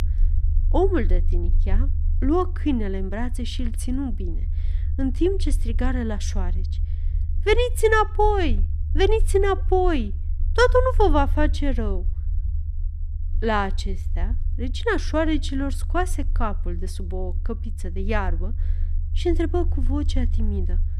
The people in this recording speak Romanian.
Omul de tinichea luă câinele în brațe și îl ținu bine, în timp ce strigară la șoareci. Veniți înapoi! Veniți înapoi! Totul nu vă va face rău! La acestea, regina șoarecilor scoase capul de sub o căpiță de iarbă și întrebă cu vocea timidă.